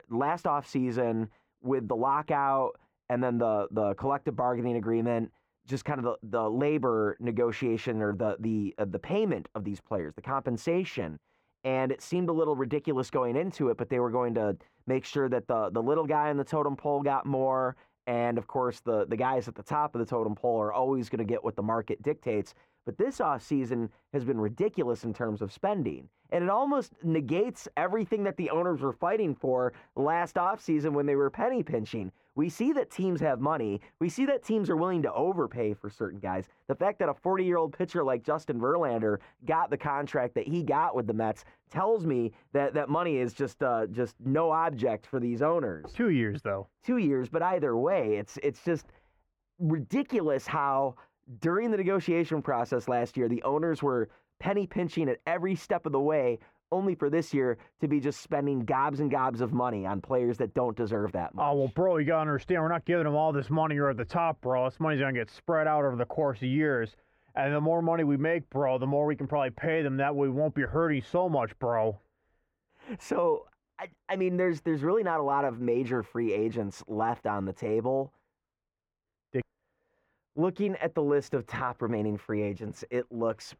last offseason, with the lockout and then the the collective bargaining agreement just kind of the, the labor negotiation or the the uh, the payment of these players the compensation and it seemed a little ridiculous going into it, but they were going to make sure that the, the little guy in the totem pole got more. And of course, the, the guys at the top of the totem pole are always going to get what the market dictates. But this offseason has been ridiculous in terms of spending. And it almost negates everything that the owners were fighting for last offseason when they were penny pinching. We see that teams have money. We see that teams are willing to overpay for certain guys. The fact that a 40 year old pitcher like Justin Verlander got the contract that he got with the Mets tells me that, that money is just uh, just no object for these owners. Two years, though. Two years. But either way, it's it's just ridiculous how during the negotiation process last year, the owners were penny pinching at every step of the way, only for this year to be just spending gobs and gobs of money on players that don't deserve that much. oh, well, bro, you gotta understand, we're not giving them all this money or at the top, bro. this money's gonna get spread out over the course of years. and the more money we make, bro, the more we can probably pay them. that way, we won't be hurting so much, bro. so, i, I mean, there's, there's really not a lot of major free agents left on the table. Looking at the list of top remaining free agents, it looks